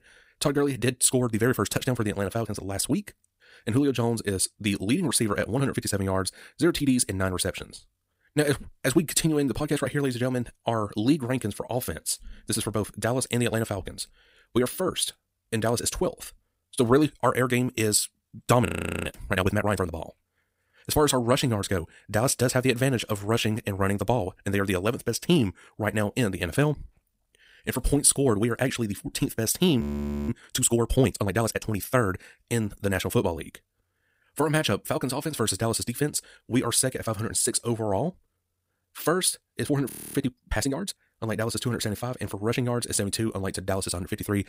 Todd Gurley did score the very first touchdown for the Atlanta Falcons last week. And Julio Jones is the leading receiver at 157 yards, zero TDs, and nine receptions. Now, as we continue in the podcast right here, ladies and gentlemen, our league rankings for offense this is for both Dallas and the Atlanta Falcons. We are first, and Dallas is 12th. So, really, our air game is dominant right now with Matt Ryan throwing the ball. As far as our rushing yards go, Dallas does have the advantage of rushing and running the ball, and they are the 11th best team right now in the NFL. And for points scored, we are actually the 14th best team to score points, unlike dallas at 23rd in the national football league. for a matchup, falcons' offense versus dallas' defense, we are second at 506 overall. first is 450 passing yards, unlike dallas' is 275, and for rushing yards is 72, unlike to dallas' 153,